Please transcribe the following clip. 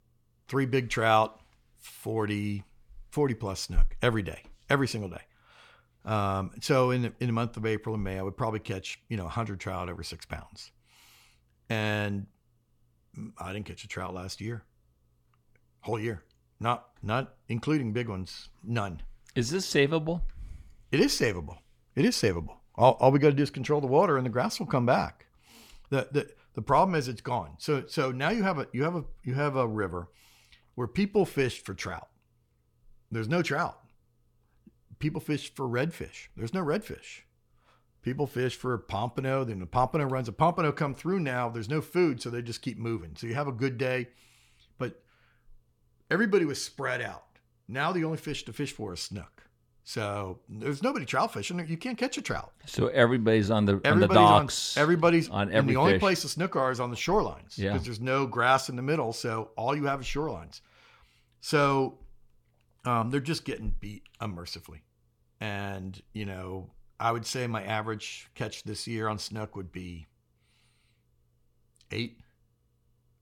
three big trout 40. Forty plus snook every day, every single day. Um, so in the, in the month of April and May, I would probably catch you know hundred trout over six pounds. And I didn't catch a trout last year, whole year, not not including big ones. None. Is this savable? It is savable. It is savable. All, all we got to do is control the water, and the grass will come back. The, the, the problem is it's gone. So so now you have a you have a you have a river where people fish for trout. There's no trout. People fish for redfish. There's no redfish. People fish for pompano. Then The pompano runs. The pompano come through now. There's no food, so they just keep moving. So you have a good day, but everybody was spread out. Now the only fish to fish for is snook. So there's nobody trout fishing. You can't catch a trout. So everybody's on the, everybody's on the docks. On, everybody's on every. And the fish. only place the snook are is on the shorelines because yeah. there's no grass in the middle. So all you have is shorelines. So. Um, they're just getting beat unmercifully. and you know I would say my average catch this year on snook would be eight